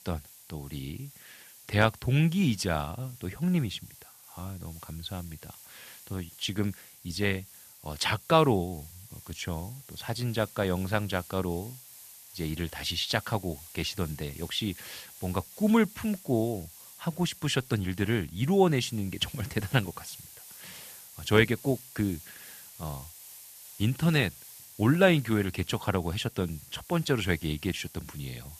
또 우리 대학 동기이자 또 형님이십니다. 아 너무 감사합니다. 또 지금 이제 작가로 그렇죠. 또 사진 작가, 영상 작가로 이제 일을 다시 시작하고 계시던데 역시 뭔가 꿈을 품고 하고 싶으셨던 일들을 이루어내시는 게 정말 대단한 것 같습니다. 저에게 꼭 그, 어, 인터넷 온라인 교회를 개척하라고 하셨던 첫 번째로 저에게 얘기해 주셨던 분이에요.